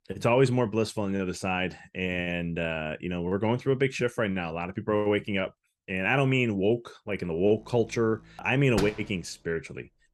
it's always more blissful on the other side. And, uh, you know, we're going through a big shift right now. A lot of people are waking up. And I don't mean woke, like in the woke culture, I mean awakening spiritually.